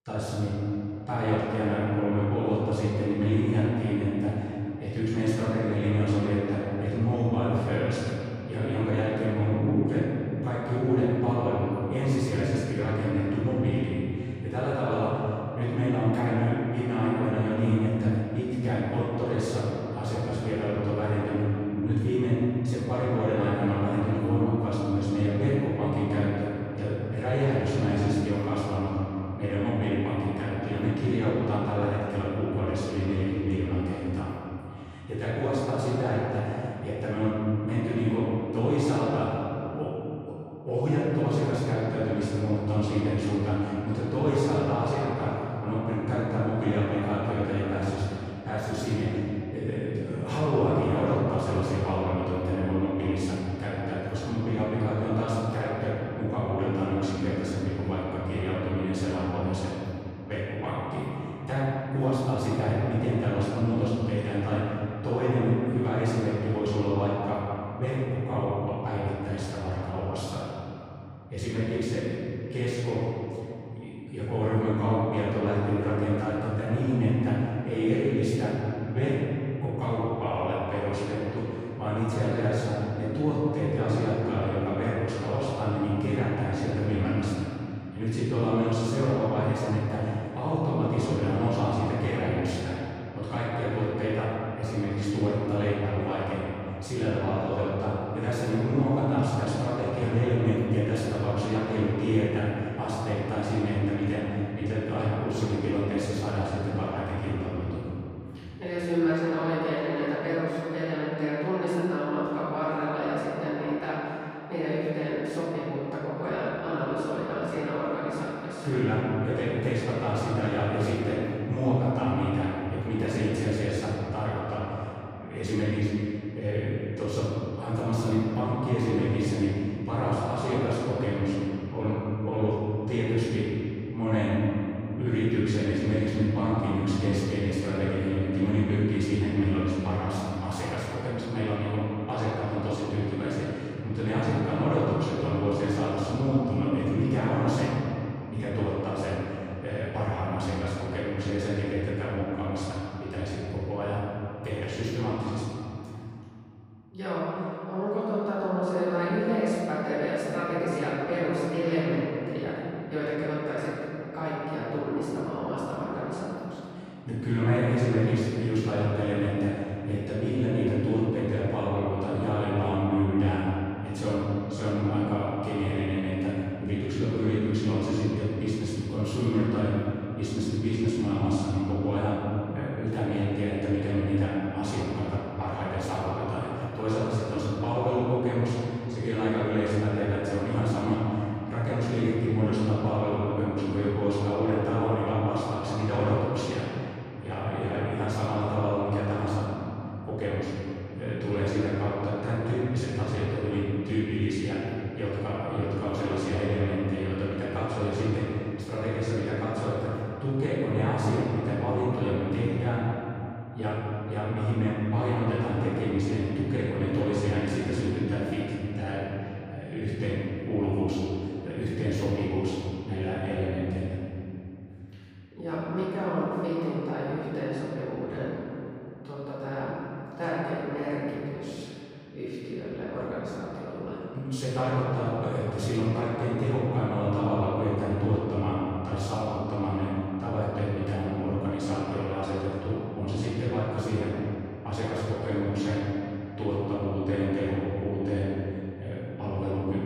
pääjohtajana, kolme ja puoli vuotta sitten, niin me linjattiin, että, että yksi meidän strateginen linjaus oli, että, että mobile first, ja, jonka jälkeen me uudet, kaikki uudet palvelut ensisijaisesti rakennettu mobiiliin. Ja tällä tavalla... Nyt meillä on käynyt viime aikoina jo niin, että pitkään konttorissa asiakasvierailut on vähentynyt, mutta nyt viime sen pari vuoden aikana on vähentynyt voimakkaasti myös meidän verkkopankin käyttö ja räjähdysmäisesti on kasvanut meidän mobiilipankin käyttö, jonne kirjaudutaan tällä hetkellä kuukaudessa yli 40 miljoonaa kertaa. Ja Tämä kuvastaa sitä, että, että me on menty niin toisaalta ohjattu asiakaskäyttäytymistä muuttaa on siihen suuntaan, mutta toisaalta asiakkaat on oppinut käyttää mobiiliaplikaatioita ja päässyt, päässyt sinne e, haluaakin ja odottaa sellaisia palveluita, mitä ne voi mobiilissa käyttää, Et koska mobiiliaplikaatio on taas käyttö yksinkertaisempi kuin vaikka kirjautuminen selainpohjaiseen verkkopankkiin. Tämä kuvastaa sitä, että miten tällaista muutosta tehdään tai Toinen hyvä esimerkki voisi olla vaikka verkkokauppa päivittäistä varakaupassa. Esimerkiksi kesko ja kouryhmän kauppiaat on lähtenyt rakentamaan tätä niin, että ei erillistä verkkokauppaa ole perustettu, vaan itse asiassa ne tuotteet ja asiakkaalle, joka verkosta ostaa ne, niin kerätään sieltä myymälästä. Ja nyt sitten ollaan menossa seuraava vaiheeseen, että automatisoidaan osaa siitä keräilystä, mutta kaikkia tuotteita, esimerkiksi tuoretta leipää on vaikea sillä tavalla toteuttaa. Ja tässä niin muokataan sitä strategian elementtiä, tässä tapauksessa jakelutietä asteittain sinne, että miten, miten aina kussakin tilanteessa saadaan sitten parhaiten kilpailuetua. Eli jos ymmärsin oikein, niin näitä peruselementtejä tunnistetaan matkan varrella ja sitten niitä, niiden yhteen sopivuutta koko ajan analysoidaan siinä organisaatiossa. Kyllä, ja te, testataan sitä ja, ja sitten muokataan niitä, että mitä se itse asiassa tarkoittaa. Esimerkiksi Tuossa antamassani pankkiesimerkissä, niin paras asiakaskokemus on ollut tietysti moneen yritykseen, esimerkiksi nyt pankin yksi keskeinen strateginen elementti. Moni pyrkii siihen, että meillä olisi paras asiakaskokemus. Meillä on niin kuin, asiakkaat on tosi tyytyväisiä, mutta ne asiakkaan odotukset on vuosien saatossa muuttunut, että mikä on se, mikä tuottaa sen parhaan asiakaskokemuksen ja sen takia tätä muokkaamista pitäisi koko ajan tehdä systemaattisesti. Joo. Onko tuota, tuommoisia jotain yleispäteviä strategisia peruselementtejä, joita kehottaisit kaikkia tunnistamaan omasta organisaatiosta? No kyllä mä esimerkiksi just ajattelen, että, että millä niitä tuotteita ja palveluita jaellaan, myydään. Että se on, se on aika geneerinen, että yrityksellä kun yrityksellä on se sitten business to consumer tai business to business maailmassa, niin koko ajan – Pitää miettiä, että miten me niitä asiakkaita parhaiten saavutetaan ja toisaalta sitten on se palvelukokemus, sekin on aika yleispätevä, että se on ihan sama rakennusliikekin muodostaa palvelukokemuksen, kun joku ostaa uuden talon, niin vastaako niitä odotuksia ja, ja ihan samalla tavalla mikä tahansa kokemus tulee sitä kautta, että tämän tyyppiset asiat on hyvin tyypillisiä jotka, jotka on sellaisia elementtejä, joita pitää katsoa. Ja sitten strategiassa pitää katsoa, että tukeeko ne asiat, miten valintojamme tehdään ja, ja, mihin me painotetaan tekemisiä, niin tukeeko ne toisiaan. Ja siitä syntyy tämä fit, tämä yhteenkuuluvuus, yhteensopivuus näillä elementeillä. Ja mikä on fitin tai yhteensopivuuden tota, tämä tärkein merkitys yhtiölle, organisaatiolle. Se tarkoittaa, että silloin kaikkein tehokkaimmalla tavalla kyetään tuottamaan tai saavuttamaan ne tavoitteet, mitä on organisaatiolle asetettu. On se sitten vaikka siihen asiakaskokemukseen, tuottavuuteen, tehokkuuteen,